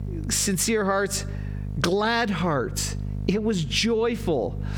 sincere hearts glad hearts it was joyful